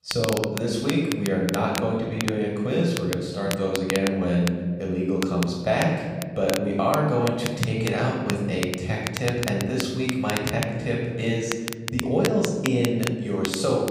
So, this week we are not going to be doing a quiz. We're going to start those again when illegal comes back, but we are going to take it out with a tech tip. And this week, my tech tip is the oils in your